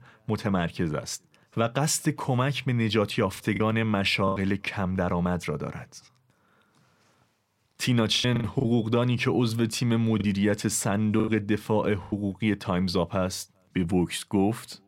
متمرکز است و قصد کمک به نجات یافتگان مشاغل کم درآمد را دارد. تینا چن حقوقدانی که عضو تیم مدیریت صندوق دفاع حقوقی تایمز است به وکس گفت